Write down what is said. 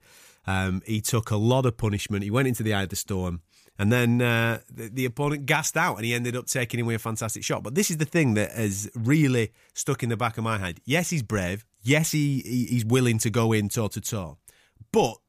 Um, he took a lot of punishment, he went into the eye of the storm and then uh, the, the opponent gassed out and he ended up taking away a fantastic shot but this is the thing that has really stuck in the back of my head yes he's brave yes he, he, he's willing to go in toe to toe but